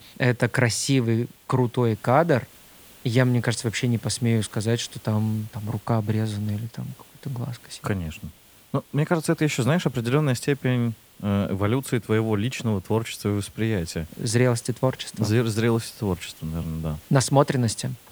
это красивый, крутой кадр, я, мне кажется, вообще не посмею сказать, что там там рука обрезана или там какой-то глаз косит. Конечно. Но мне кажется, это еще, знаешь, определенная степень эволюции твоего личного творчества и восприятия. Зрелости творчества. Зр- зрелости творчества, наверное, да. Насмотренности.